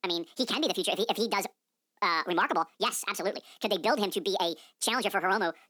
I mean, he can be the future if he if he does uh remarkable, yes, absolutely. Could they build him to be a challenger for Horomo